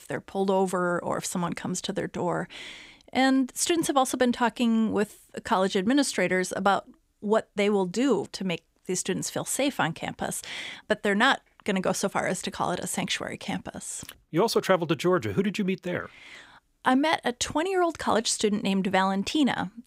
they're pulled over or if someone comes to their door. And students have also been talking with college administrators about what they will do to make. These students feel safe on campus, but they're not going to go so far as to call it a sanctuary campus. You also traveled to Georgia. Who did you meet there? I met a 20 year old college student named Valentina,